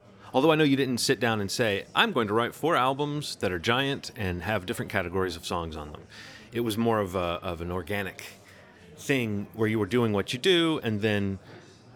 Although I know you didn't sit down and say, I'm going to write four albums that are giant and have different categories of songs on them. It was more of, a, of an organic thing where you were doing what you do. And then